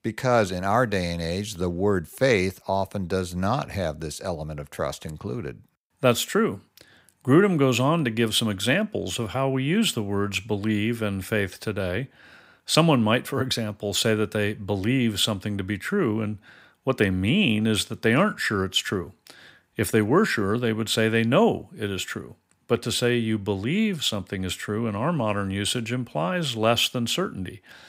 Because in our day and age, the word faith often does not have this element of trust included. That's true. Grudem goes on to give some examples of how we use the words believe and faith today. Someone might, for example, say that they believe something to be true, and what they mean is that they aren't sure it's true. If they were sure, they would say they know it is true but to say you believe something is true in our modern usage implies less than certainty